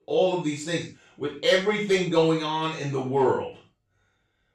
all of these things with everything going on in the world